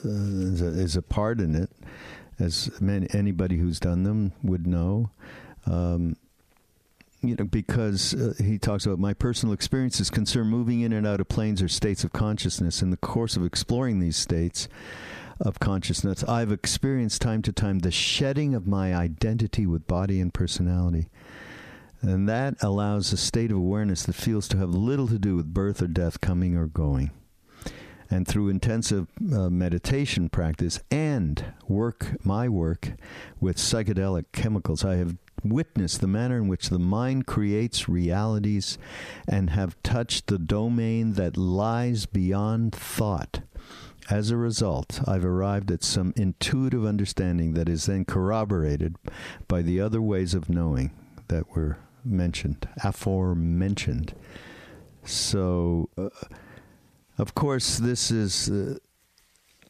uh, is, a, is a part in it, as men, anybody who's done them would know. Um, you know, because uh, he talks about my personal experiences concern moving in and out of planes or states of consciousness in the course of exploring these states of consciousness i've experienced time to time the shedding of my identity with body and personality and that allows a state of awareness that feels to have little to do with birth or death coming or going and through intensive uh, meditation practice and work my work with psychedelic chemicals i have witnessed the manner in which the mind creates realities and have touched the domain that lies beyond thought as a result, I've arrived at some intuitive understanding that is then corroborated by the other ways of knowing that were mentioned, aforementioned. So, uh, of course, this is,